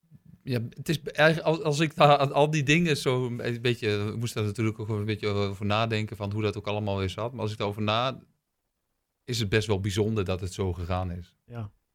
ja het is eigenlijk, als ik, daar, als ik daar, al die dingen zo een beetje, ik moest daar natuurlijk ook een beetje over nadenken van hoe dat ook allemaal weer zat, maar als ik daarover na, is het best wel bijzonder dat het zo gegaan is. Ja.